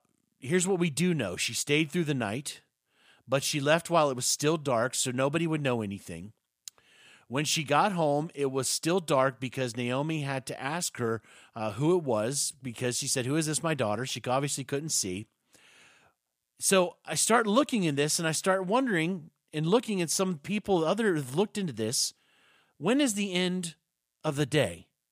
here's what we do know she stayed through the night but she left while it was still dark so nobody would know anything. When she got home, it was still dark because Naomi had to ask her uh, who it was because she said, who is this, my daughter? She obviously couldn't see. So I start looking at this, and I start wondering and looking at some people, others looked into this. When is the end of the day?